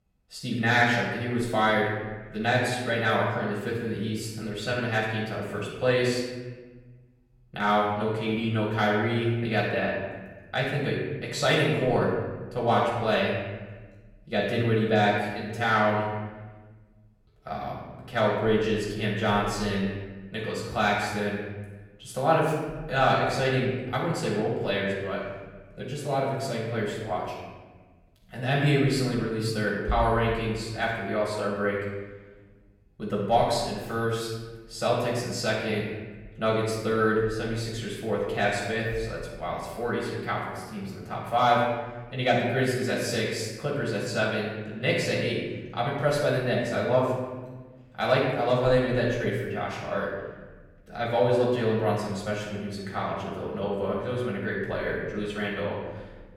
Steve Nash after he was fired. The Nets right now are currently fifth in the East and they're seven and a half games out of first place. Now no KD, no Kyrie. They got that, I think, a exciting core to watch play. You got Dinwiddie back in town. Uh, Mikkel Bridges, Cam Johnson, Nicholas Claxton, just a lot of uh, exciting—I wouldn't say role players—but they're just a lot of exciting players to watch. And the NBA recently released their power rankings after the All-Star break, with the Bucks in first, Celtics in second, Nuggets third, 76ers fourth, Cavs fifth. So that's wow—it's that's four Eastern Conference teams in the top five. Then you got the Grizzlies at six, Clippers at seven, the Knicks at eight. I'm impressed by the Knicks. I love. I like I love how they made that trade for Josh Hart. I've always loved Jalen Brunson, especially when he was in college at Villanova. He's always been a great player. Julius Randle.